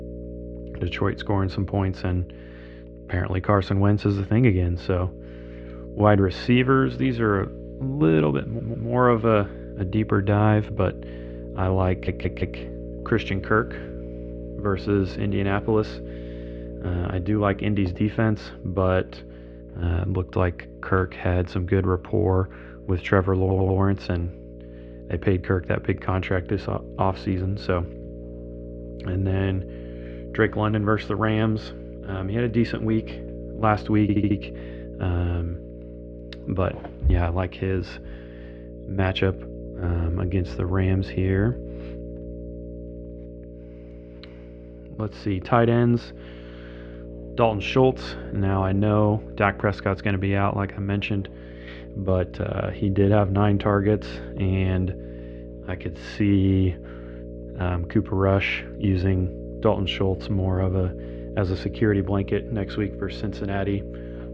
detroit scoring some points and apparently carson wentz is the thing again so wide receivers these are a little bit more of a, a deeper dive but i like christian kirk versus indianapolis uh, i do like indy's defense but uh, looked like kirk had some good rapport with trevor lawrence and they paid kirk that big contract this offseason so and then drake london versus the rams um, he had a decent week last week um, but yeah i like his matchup um, against the rams here let's see tight ends Dalton Schultz. Now I know Dak Prescott's going to be out, like I mentioned, but uh, he did have nine targets, and I could see um, Cooper Rush using Dalton Schultz more of a as a security blanket next week for Cincinnati,